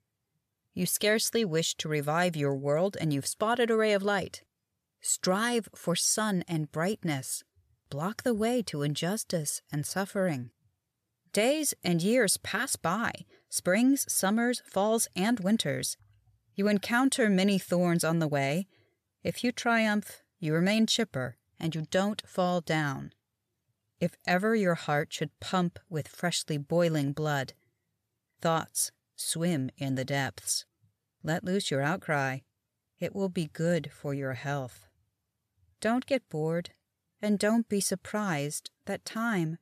you scarcely wish to revive your world and you've spotted a ray of light Strive for sun and brightness, block the way to injustice and suffering. Days and years pass by, springs, summers, falls, and winters. You encounter many thorns on the way. If you triumph, you remain chipper and you don't fall down. If ever your heart should pump with freshly boiling blood, thoughts swim in the depths. Let loose your outcry. It will be good for your health. Don't get bored and don't be surprised that time